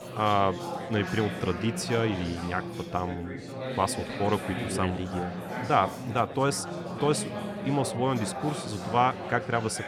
А, нали, примерно, традиция или някаква там класа от хора, които или сам... Религия. Да, да, т.е. То той е има свободен дискурс за това как трябва да се...